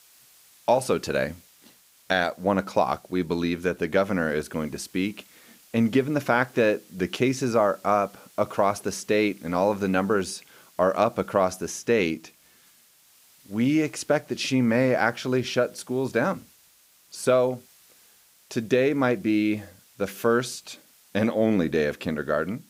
also today, at 1 o'clock, we believe that the governor is going to speak. and given the fact that the cases are up across the state and all of the numbers are up across the state, we expect that she may actually shut schools down. So, today might be the first and only day of kindergarten.